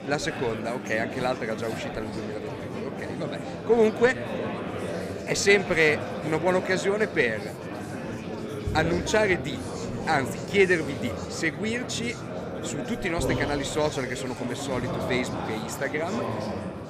La seconda, ok, anche l'altra è già uscita nel 2022, ok, vabbè. Comunque, è sempre una buona occasione per annunciare di, anzi chiedervi di seguirci su tutti i nostri canali social, che sono come al solito Facebook e Instagram